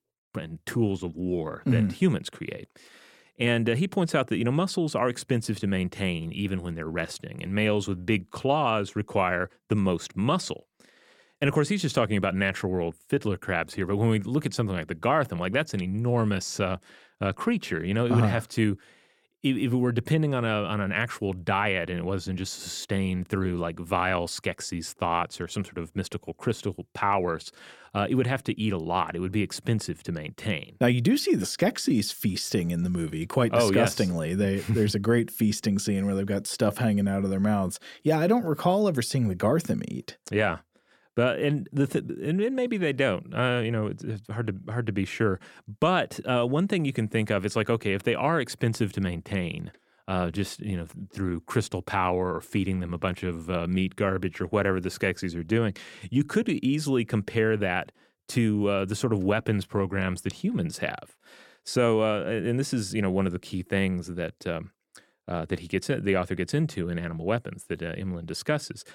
and tools of war that mm-hmm. humans create. And uh, he points out that, you know, muscles are expensive to maintain even when they're resting. And males with big claws require the most muscle. And of course, he's just talking about natural world fiddler crabs here. But when we look at something like the gartham, like that's an enormous uh, uh, creature. you know, it uh-huh. would have to, if it were depending on a on an actual diet and it wasn't just sustained through like vile Skexies thoughts or some sort of mystical crystal powers, uh, it would have to eat a lot. It would be expensive to maintain Now you do see the Skexies feasting in the movie quite disgustingly oh, yes. they, There's a great feasting scene where they've got stuff hanging out of their mouths. Yeah, I don't recall ever seeing the Gartham eat, yeah. Uh, and the th- and maybe they don't. Uh, you know, it's hard to hard to be sure. But uh, one thing you can think of it's like, okay, if they are expensive to maintain, uh, just you know, th- through crystal power or feeding them a bunch of uh, meat garbage or whatever the Skeksis are doing, you could easily compare that to uh, the sort of weapons programs that humans have. So, uh, and this is you know one of the key things that. Um, uh, that he gets the author gets into in animal weapons that uh, Imlin discusses.